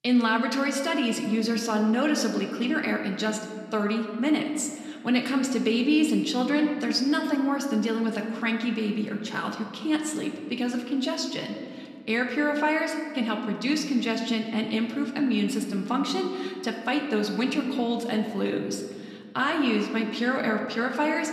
In laboratory studies, users saw noticeably cleaner air in just Thirty minutes when it comes to babies and children, there's nothing worse than dealing with a cranky baby or child who can't sleep because of congestion. Air purifiers can help reduce congestion and improve immune system function to fight those winter colds and flus. I use my pure air purifiers